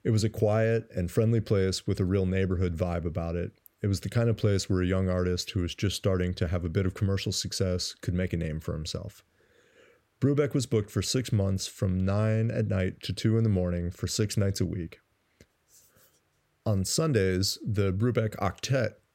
It was a quiet and friendly place with a real neighborhood vibe about it. It was the kind of place where a young artist who was just starting to have a bit of commercial success could make a name for himself. Brubeck was booked for six months from nine at night to two in the morning for six nights a week. On Sundays, the Brubeck Octet